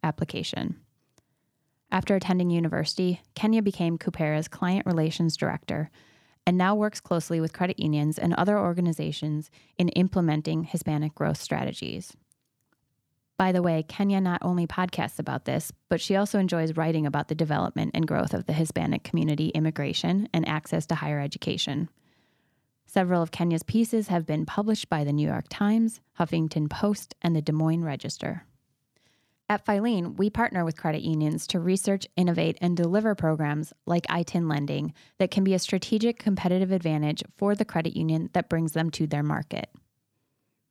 application. After attending university, Kenya became Coopera's Client Relations Director and now works closely with credit unions and other organizations in implementing Hispanic growth strategies. By the way, Kenya not only podcasts about this, but she also enjoys writing about the development and growth of the Hispanic community, immigration, and access to higher education. Several of Kenya's pieces have been published by the New York Times, Huffington Post, and the Des Moines Register. At Filene, we partner with credit unions to research, innovate, and deliver programs like ITIN Lending that can be a strategic competitive advantage for the credit union that brings them to their market.